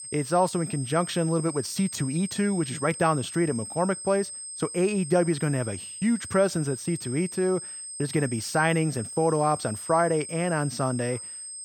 it's also in conjunction a little bit with c2e2 which is right down the street at mccormick place so aew is going to have a huge presence at c2e2 there's going to be signings and photo ops on friday and on sunday